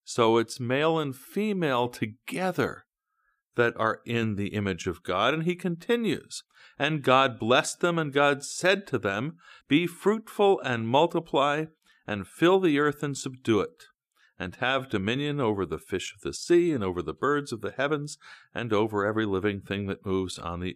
So it's male and female together that are in the image of God. And he continues And God blessed them, and God said to them, Be fruitful and multiply, and fill the earth and subdue it, and have dominion over the fish of the sea, and over the birds of the heavens, and over every living thing that moves on the